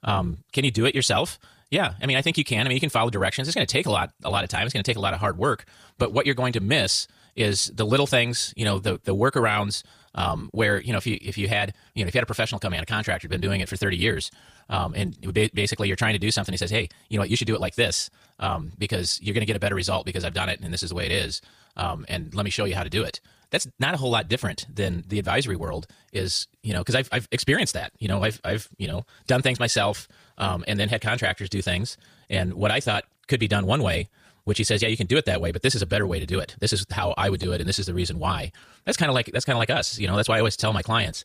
can you do it yourself? Yeah. I mean, I think you can, I mean, you can follow directions. It's going to take a lot, a lot of time. It's going to take a lot of hard work, but what you're going to miss is the little things, you know, the, the workarounds, um, where, you know, if you, if you had, you know, if you had a professional come in, a contractor been doing it for 30 years, um, and it would be basically, you're trying to do something. He says, Hey, you know what, you should do it like this um because you're gonna get a better result because i've done it and this is the way it is um and let me show you how to do it that's not a whole lot different than the advisory world is you know because i've i've experienced that you know i've i've you know done things myself um and then had contractors do things and what i thought could be done one way which he says, yeah, you can do it that way, but this is a better way to do it. This is how I would do it, and this is the reason why. That's kind of like that's kind of like us, you know. That's why I always tell my clients,